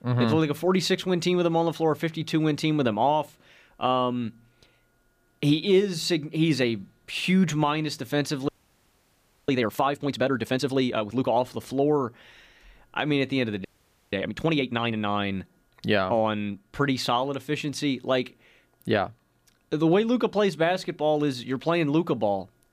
mm-hmm. it's like a forty-six win team with him on the floor, fifty-two win team with him off. Um, he is he's a huge minus defensively. They are five points better defensively uh, with Luka off the floor. I mean, at the end of the day, I mean twenty-eight nine and nine, yeah. on pretty solid efficiency. Like, yeah, the way Luka plays basketball is you're playing Luka ball,